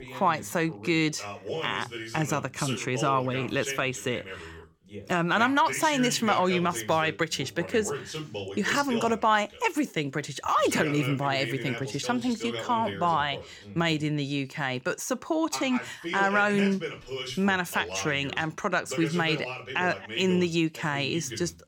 quite so good at as other countries, are we? Let's face it. Um, and I'm not saying this from a, oh you must buy British because you haven't got to buy everything British. I don't even buy everything British. Some things you can't buy made in the UK, but supporting our own manufacturing and products we've made. Uh, in the uk is just